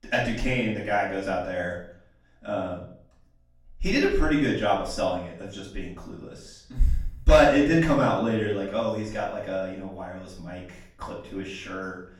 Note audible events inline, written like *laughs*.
at Duquesne, the guy goes out there. Uh, he did a pretty good job of selling it of just being clueless, *laughs* but it did come out later. Like, oh, he's got like a you know wireless mic clipped to his shirt.